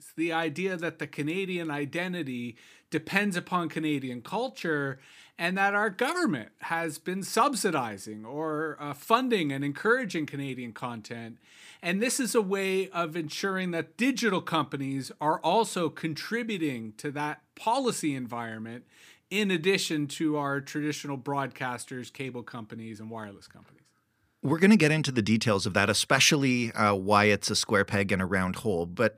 the idea that the Canadian identity depends upon Canadian culture, and that our government has been subsidizing or uh, funding and encouraging Canadian content. And this is a way of ensuring that digital companies are also contributing to that policy environment, in addition to our traditional broadcasters, cable companies, and wireless companies. We're going to get into the details of that, especially uh, why it's a square peg and a round hole. But,